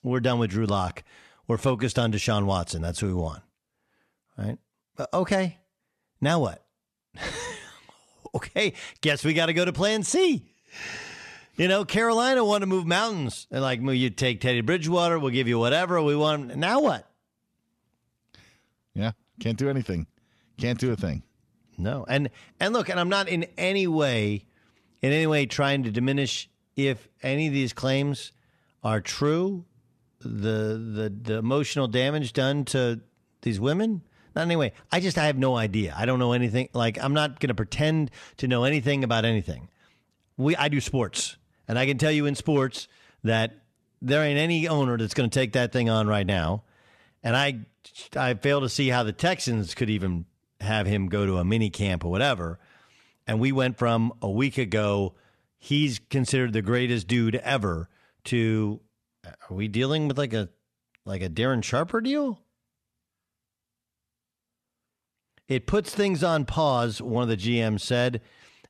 we're done with Drew Locke. We're focused on Deshaun Watson. That's who we want. Right. Uh, okay. Now what? okay. Guess we got to go to plan C. You know, Carolina want to move mountains. They're like, you take Teddy Bridgewater. We'll give you whatever we want. Now what? yeah can't do anything. can't do a thing. no and and look and I'm not in any way in any way trying to diminish if any of these claims are true, the the, the emotional damage done to these women, not in any way I just I have no idea. I don't know anything like I'm not going to pretend to know anything about anything. We I do sports, and I can tell you in sports that there ain't any owner that's going to take that thing on right now and I, I failed to see how the texans could even have him go to a mini-camp or whatever and we went from a week ago he's considered the greatest dude ever to are we dealing with like a like a darren sharper deal it puts things on pause one of the gms said